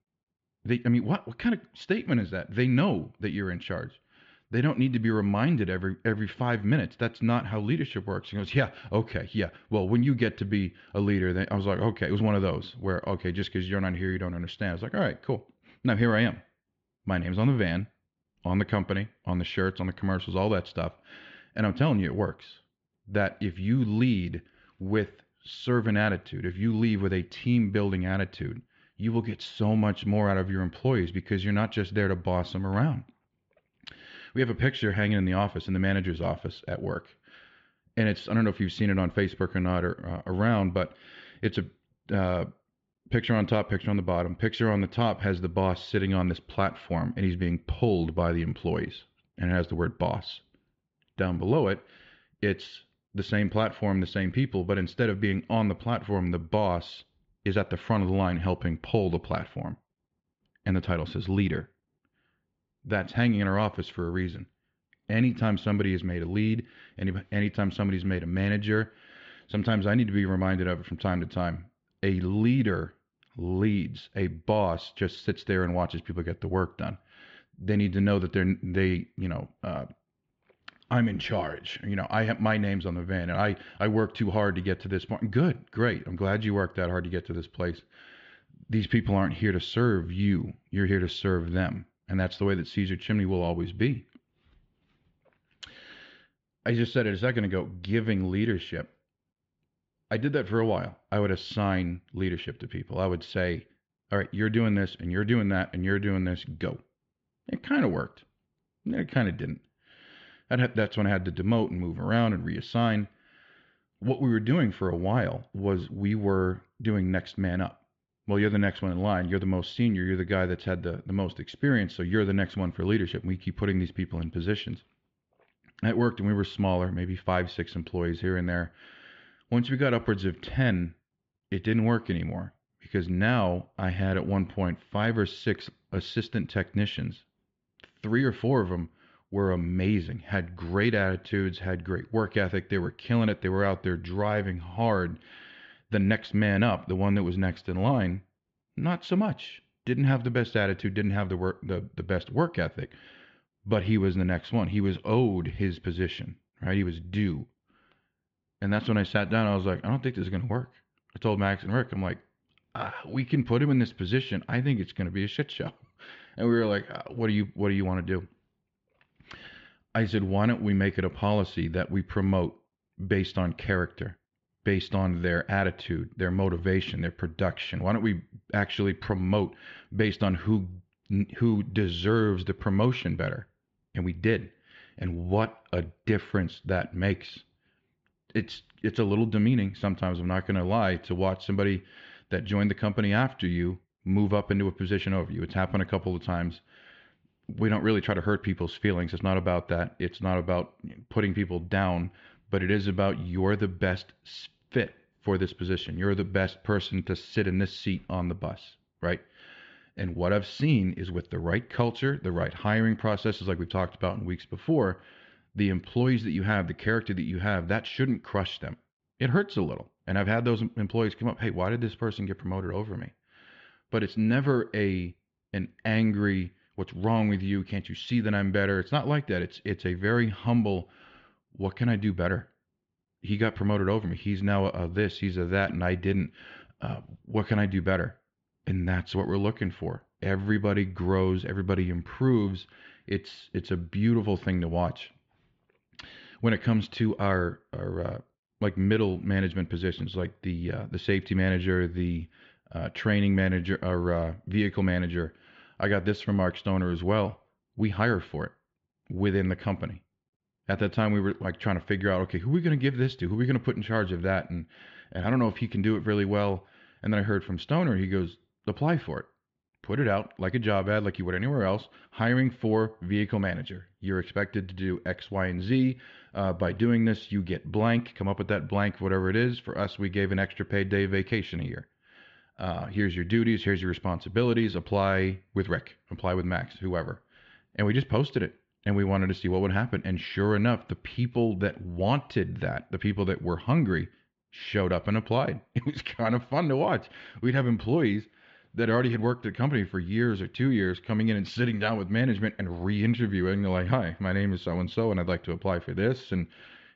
They. I mean, what what kind of statement is that? They know that you're in charge." They don't need to be reminded every every five minutes. That's not how leadership works. He goes, Yeah, okay, yeah. Well, when you get to be a leader, then, I was like, Okay, it was one of those where, okay, just because you're not here, you don't understand. I was like, All right, cool. Now here I am. My name's on the van, on the company, on the shirts, on the commercials, all that stuff. And I'm telling you, it works. That if you lead with servant attitude, if you leave with a team building attitude, you will get so much more out of your employees because you're not just there to boss them around. We have a picture hanging in the office, in the manager's office at work. And it's, I don't know if you've seen it on Facebook or not, or uh, around, but it's a uh, picture on top, picture on the bottom. Picture on the top has the boss sitting on this platform and he's being pulled by the employees. And it has the word boss. Down below it, it's the same platform, the same people, but instead of being on the platform, the boss is at the front of the line helping pull the platform. And the title says leader. That's hanging in our office for a reason. Anytime somebody has made a lead, any, anytime somebody's made a manager, sometimes I need to be reminded of it from time to time. A leader leads, a boss just sits there and watches people get the work done. They need to know that they're, they, you know, uh, I'm in charge. You know, I have my name's on the van and I, I work too hard to get to this point. Good, great. I'm glad you worked that hard to get to this place. These people aren't here to serve you, you're here to serve them. And that's the way that Caesar Chimney will always be. I just said it a second ago giving leadership. I did that for a while. I would assign leadership to people. I would say, all right, you're doing this and you're doing that and you're doing this, go. It kind of worked. It kind of didn't. That's when I had to demote and move around and reassign. What we were doing for a while was we were doing next man up well you're the next one in line you're the most senior you're the guy that's had the, the most experience so you're the next one for leadership we keep putting these people in positions it worked and we were smaller maybe five six employees here and there once we got upwards of ten it didn't work anymore because now i had at one point five or six assistant technicians three or four of them were amazing had great attitudes had great work ethic they were killing it they were out there driving hard the next man up the one that was next in line not so much didn't have the best attitude didn't have the work the, the best work ethic but he was the next one he was owed his position right he was due and that's when i sat down i was like i don't think this is going to work i told max and rick i'm like ah, we can put him in this position i think it's going to be a shit show and we were like ah, what do you what do you want to do i said why don't we make it a policy that we promote based on character based on their attitude, their motivation, their production. Why don't we actually promote based on who who deserves the promotion better? And we did. And what a difference that makes. It's it's a little demeaning sometimes, I'm not going to lie, to watch somebody that joined the company after you move up into a position over you. It's happened a couple of times. We don't really try to hurt people's feelings. It's not about that. It's not about putting people down, but it is about you're the best speaker fit for this position. You're the best person to sit in this seat on the bus, right? And what I've seen is with the right culture, the right hiring processes, like we've talked about in weeks before, the employees that you have, the character that you have, that shouldn't crush them. It hurts a little. And I've had those employees come up, Hey, why did this person get promoted over me? But it's never a, an angry, what's wrong with you? Can't you see that I'm better? It's not like that. It's, it's a very humble, what can I do better? he got promoted over me he's now a, a this he's a that and i didn't uh, what can i do better and that's what we're looking for everybody grows everybody improves it's it's a beautiful thing to watch when it comes to our our uh, like middle management positions like the uh the safety manager the uh training manager or uh vehicle manager i got this from mark stoner as well we hire for it within the company at that time, we were like trying to figure out, okay, who are we going to give this to? Who are we going to put in charge of that? And and I don't know if he can do it really well. And then I heard from Stoner. He goes, apply for it. Put it out like a job ad, like you would anywhere else. Hiring for vehicle manager. You're expected to do X, Y, and Z. Uh, by doing this, you get blank. Come up with that blank, whatever it is. For us, we gave an extra paid day vacation a year. Uh, here's your duties. Here's your responsibilities. Apply with Rick. Apply with Max. Whoever. And we just posted it. And we wanted to see what would happen, and sure enough, the people that wanted that, the people that were hungry, showed up and applied. It was kind of fun to watch. We'd have employees that already had worked at the company for years or two years coming in and sitting down with management and re-interviewing. They're like, "Hi, my name is so and so, and I'd like to apply for this." And